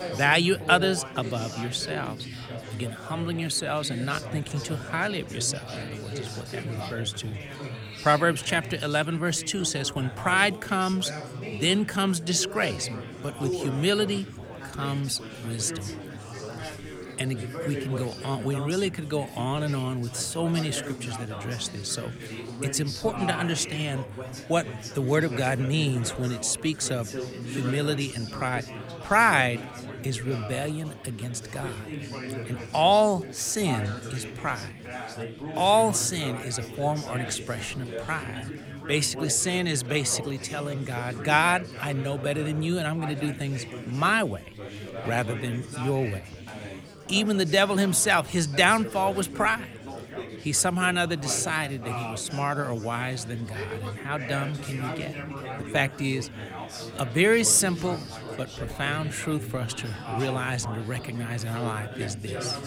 value others above yourselves again humbling yourselves and not thinking too highly of yourself in other words is what that refers to proverbs chapter 11 verse 2 says when pride comes then comes disgrace but with humility comes wisdom and we can go on, we really could go on and on with so many scriptures that address this. So it's important to understand what the Word of God means when it speaks of humility and pride. Pride is rebellion against God. And all sin is pride. All sin is a form or an expression of pride. Basically, sin is basically telling God, God, I know better than you, and I'm going to do things my way rather than your way. Even the devil himself, his downfall was pride. He somehow or another decided that he was smarter or wiser than God. And how dumb can you get? The fact is, a very simple but profound truth for us to realize and to recognize in our life is this